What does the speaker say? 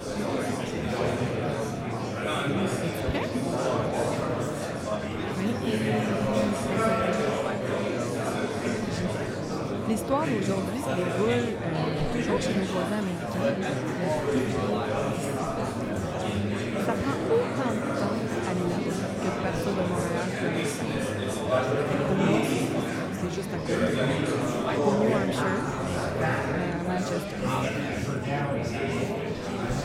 Jennifer, est de retour. Es-tu prêt? Pas tout. Ben, euh, prêt pas prêt. J'y vais. L'histoire d'aujourd'hui se déroule euh, toujours chez nos voisins américains, mais tout près d'ici. Oh ouais. Ça prend autant de temps à aller là-bas que de partir de Montréal puis aller au Saguenay. Fait que pour moi, c'est, c'est, c'est ah, juste quoi, à côté. Vermont? Au New Hampshire. Ok. Euh, à Manchester. Ah, d'abord je...